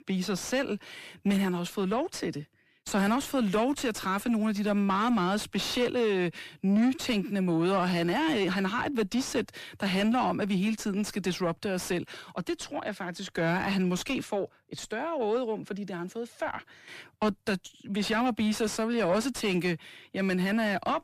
viser sig selv, men han har også fået lov til det. Så han har også fået lov til at træffe nogle af de der meget, meget specielle, nytænkende måder, og han, er, han har et værdisæt, der handler om, at vi hele tiden skal disrupte os selv, og det tror jeg faktisk gør, at han måske får et større råderum, fordi det har han fået før. Og der, hvis jeg var biser, så ville jeg også tænke, jamen han er, op,